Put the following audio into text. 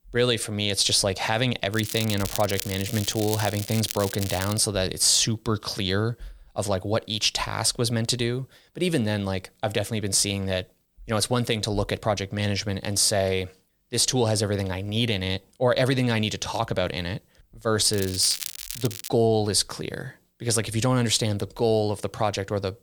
really for me it's just like having everything in a project management tool having things broken down so that it's super clear of like what each task was meant to do but even then like i've definitely been seeing that you know it's one thing to look at project management and say this tool has everything i need in it or everything i need to talk about in it versus the goal is clear because like if you don't understand the goal of the project or the